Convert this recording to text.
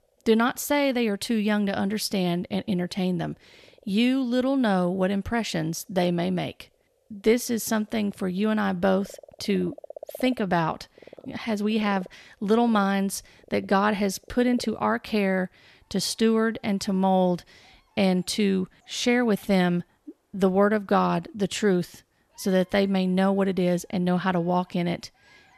Do not say they are too young to understand and entertain them. You little know what impressions they may make. This is something for you and I both to think about as we have little minds that God has put into our care to steward and to mold and to share with them the Word of God, the truth, so that they may know what it is and know how to walk in it